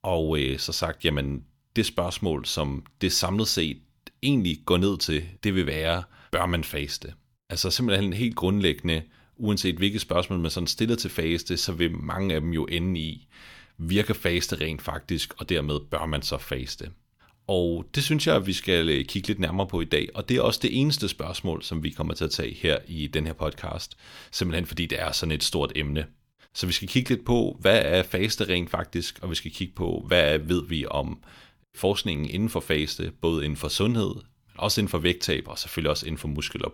og øh, så sagt, jamen det spørgsmål, som det samlet set egentlig går ned til, det vil være, bør man faste? Altså simpelthen helt grundlæggende, uanset hvilket spørgsmål man sådan stiller til faste, så vil mange af dem jo ende i, virker faste rent faktisk, og dermed bør man så faste? Og det synes jeg, at vi skal kigge lidt nærmere på i dag, og det er også det eneste spørgsmål, som vi kommer til at tage her i den her podcast. Simpelthen fordi det er sådan et stort emne. Så vi skal kigge lidt på, hvad er faste rent faktisk, og vi skal kigge på, hvad ved vi om forskningen inden for faste, både inden for sundhed, men også inden for vægttab og selvfølgelig også inden for